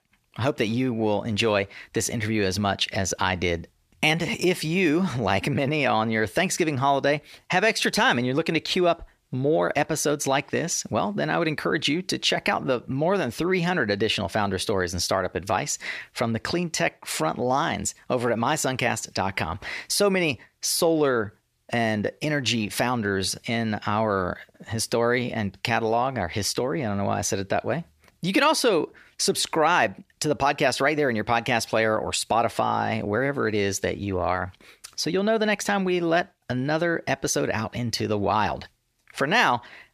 I hope that you will enjoy this interview as much as I did. And if you, like many on your Thanksgiving holiday, have extra time and you're looking to queue up, more episodes like this, well, then I would encourage you to check out the more than 300 additional founder stories and startup advice from the clean tech front lines over at mysuncast.com. So many solar and energy founders in our history and catalog. Our history, I don't know why I said it that way. You can also subscribe to the podcast right there in your podcast player or Spotify, wherever it is that you are. So you'll know the next time we let another episode out into the wild. For now,